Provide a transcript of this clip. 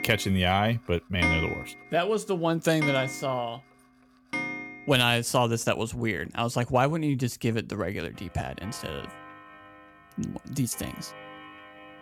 catching the eye but man they're the worst that was the one thing that i saw when i saw this that was weird i was like why wouldn't you just give it the regular d-pad instead of these things